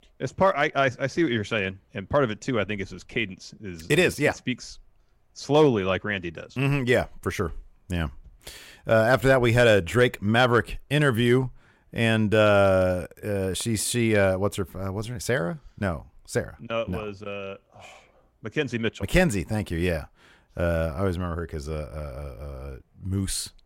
It's part. I, I I see what you're saying, and part of it too. I think is his cadence is. It is. It, yeah, speaks slowly like Randy does. Mm-hmm, yeah, for sure. Yeah. Uh, after that, we had a Drake Maverick interview, and uh, uh, she she uh, what's her uh, what's her name Sarah? No, Sarah. No, it no. was uh, Mackenzie Mitchell. Mackenzie, thank you. Yeah, uh, I always remember her because a uh, uh, uh, moose.